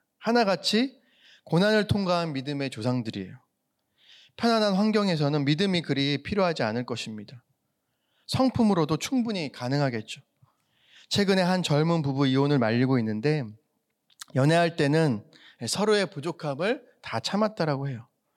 하나같이 고난을 통과한 믿음의 조상들이에요. 편안한 환경에서는 믿음이 그리 필요하지 않을 것입니다. 성품으로도 충분히 가능하겠죠. 최근에 한 젊은 부부 이혼을 말리고 있는데 연애할 때는 서로의 부족함을 다 참았다라고 해요.